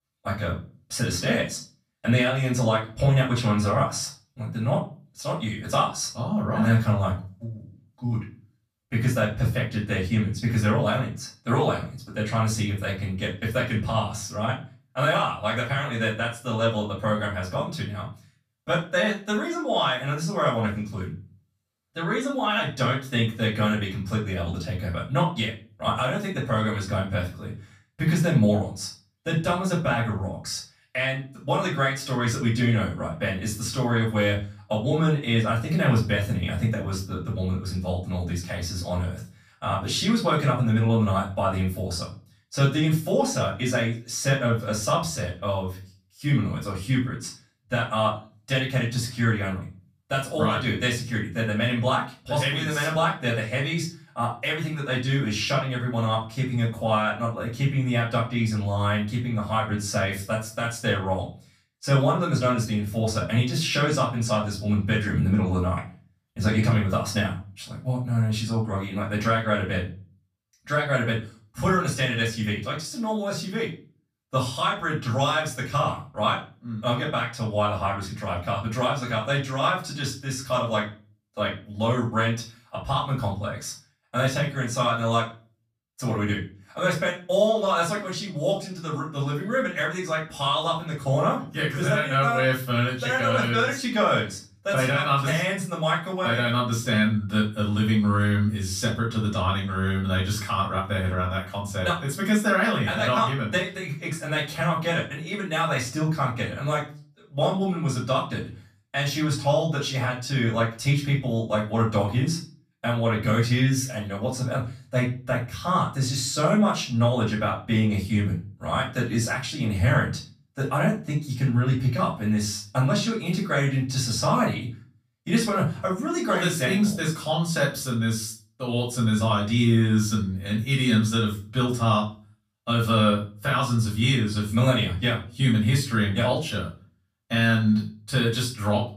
like a set of stairs. And the aliens are like, point out which ones are us. I'm like, they're not, it's not you. It's us. Oh, right. And they're kind of like, Ooh, good. Because they've perfected their humans because they're all aliens. They're all aliens, but they're trying to see if they can get, if they can pass. Right. And they are like, apparently that that's the level that the program has gotten to now. But the reason why, and this is where I want to conclude. The reason why I don't think they're going to be completely able to take over, not yet right? i don't think the program is going perfectly because they're morons they're dumb as a bag of rocks and one of the great stories that we do know right ben is the story of where a woman is i think her name was bethany i think that was the, the woman that was involved in all these cases on earth uh, but she was woken up in the middle of the night by the enforcer so the enforcer is a set of a subset of humanoids or hybrids that are dedicated to security only that's all right. they do. They're security. They're the men in black. Possibly the, the men in black. They're the heavies. Uh, everything that they do is shutting everyone up, keeping it quiet, not like keeping the abductees in line, keeping the hybrids safe. That's that's their role. So one of them is known as the enforcer, and he just shows up inside this woman's bedroom in the middle of the night. He's like, "You're coming with us now." She's like, "What? No, no." She's all groggy, and like they drag her out of bed, drag her out of bed, put her in a standard SUV, it's like just a normal SUV. The hybrid drives the car, right? Mm. I'll get back to why the hybrids could drive cars, but drives the car. They drive to just this kind of like like low rent apartment complex and they take her inside and they're like, So what do we do? And they spent all night. That's like when she walked into the, the living room and everything's like piled up in the corner. Yeah, because they, they, they don't goes. know where furniture goes. They don't know where furniture goes. Let's they don't under, in the microwave. They don't understand that a living room is separate to the dining room and they just can't wrap their head around that concept. No, it's because they're alien. And they're they not human. They, they, and they cannot get it. And even now they still can't get it. And like one woman was abducted and she was told that she had to like teach people like what a dog is and what a goat is and you know, what's up. They, they can't. There's just so much knowledge about being a human, right? That is actually inherent that I don't think you can really pick up in this unless you're integrated into society you just want to, a really great well, there's example. things there's concepts and there's thoughts and there's ideas and, and idioms that have built up over thousands of years of millennia yeah human history and yep. culture and to just drop